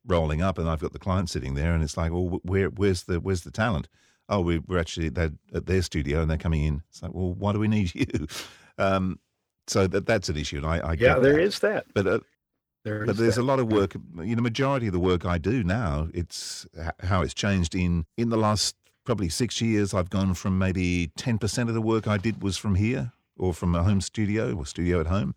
rolling up, and I've got the client sitting there, and it's like, well, where, where's the where's the talent? Oh, we, we're actually at their studio, and they're coming in. It's like, well, why do we need you? Um, so that that's an issue, and I, I get yeah, there that. is that, but. Uh, there but there's that. a lot of work, you know, majority of the work I do now, it's how it's changed in, in the last probably six years, I've gone from maybe 10% of the work I did was from here or from a home studio or studio at home.